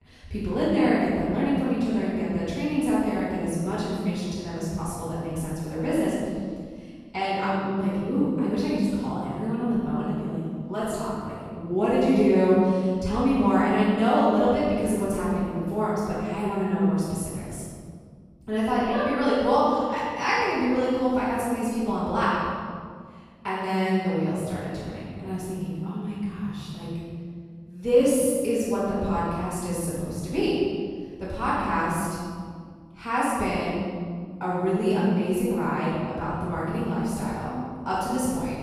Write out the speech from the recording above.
people in there and get them learning from each other and get the trainings out there and get as much information to them as possible that makes sense for their business and I'm like, ooh, I wish I could just call everyone on the phone and be like, let's talk. Like, what did you do? Tell me more. And I know a little bit because of what's happening in the forums, but I want to know more specifics. And I thought, you know, it'd be really cool. I, I think it'd be really cool if I got some of these people on Blab. And then the wheels started turning. And I was thinking, oh my gosh, like, this is what the podcast is supposed to be. The podcast has been a really amazing ride about the marketing lifestyle up to this point